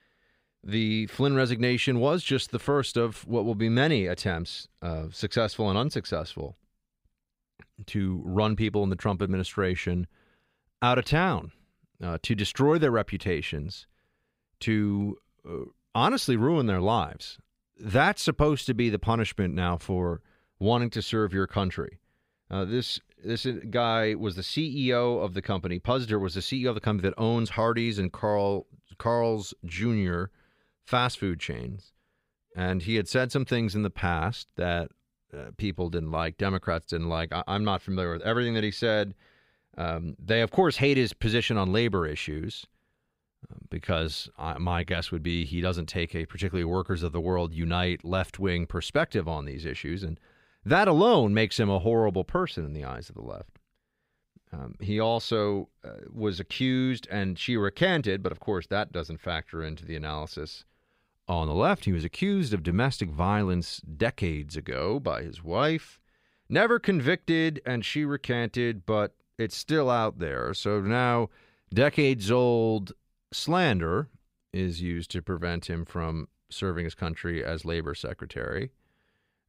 The Flynn resignation was just the first of what will be many attempts, uh, successful and unsuccessful, to run people in the Trump administration out of town, uh, to destroy their reputations, to uh, honestly ruin their lives. That's supposed to be the punishment now for wanting to serve your country. Uh, this, this guy was the CEO of the company, Puzder was the CEO of the company that owns Hardee's and Carl Carl's Jr. Fast food chains. And he had said some things in the past that uh, people didn't like, Democrats didn't like. I- I'm not familiar with everything that he said. Um, they, of course, hate his position on labor issues uh, because I- my guess would be he doesn't take a particularly workers of the world unite left wing perspective on these issues. And that alone makes him a horrible person in the eyes of the left. Um, he also uh, was accused and she recanted, but of course, that doesn't factor into the analysis on the left, he was accused of domestic violence decades ago by his wife. never convicted, and she recanted, but it's still out there. So now, decades old slander is used to prevent him from serving his country as labor secretary.